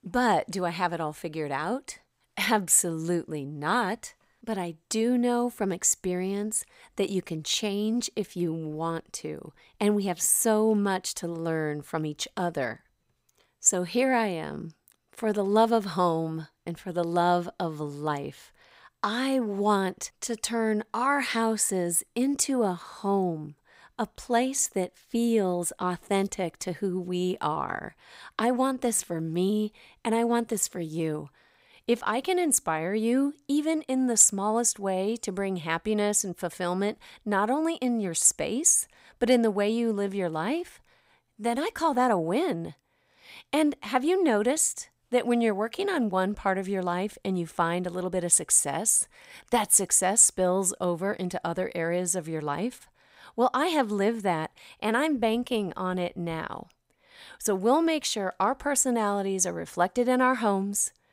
But do I have it all figured out? Absolutely not. But I do know from experience that you can change if you want to, and we have so much to learn from each other. So here I am for the love of home and for the love of life. I want to turn our houses into a home, a place that feels authentic to who we are. I want this for me and I want this for you. If I can inspire you, even in the smallest way, to bring happiness and fulfillment, not only in your space, but in the way you live your life, then I call that a win. And have you noticed? That when you're working on one part of your life and you find a little bit of success, that success spills over into other areas of your life? Well, I have lived that and I'm banking on it now. So we'll make sure our personalities are reflected in our homes.